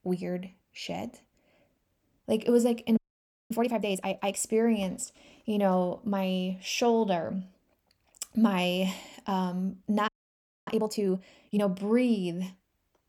weird shit like it was like in 45 days i i experienced you know my shoulder my um not able to you know breathe